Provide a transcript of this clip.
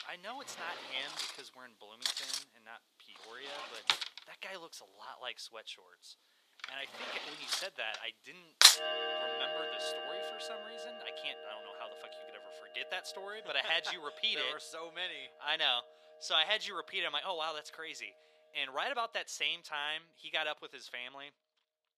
I know it's not him because we're in Bloomington and not Peoria, but that guy looks a lot like Sweatshorts. And I think when you said that, I didn't. Remember the story for some reason. I can't, I don't know how the fuck you could ever forget that story, but I had you repeat there it. There were so many. I know. So I had you repeat it. I'm like, oh, wow, that's crazy. And right about that same time, he got up with his family